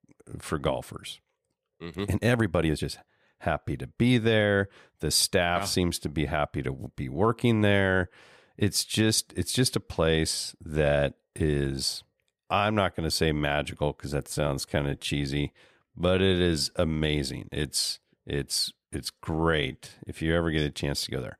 for golfers. Mm-hmm. and everybody is just happy to be there the staff wow. seems to be happy to be working there it's just it's just a place that is i'm not going to say magical cuz that sounds kind of cheesy but it is amazing it's it's it's great if you ever get a chance to go there